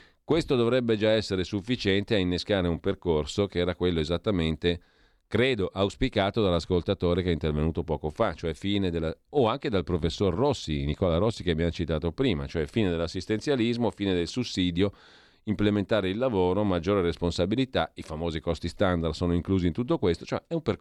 Questo dovrebbe già essere sufficiente a innescare un percorso che era quello esattamente credo auspicato dall'ascoltatore che è intervenuto poco fa, cioè fine della, o anche dal professor Rossi, Nicola Rossi che abbiamo citato prima, cioè fine dell'assistenzialismo, fine del sussidio, implementare il lavoro, maggiore responsabilità, i famosi costi standard sono inclusi in tutto questo, cioè è un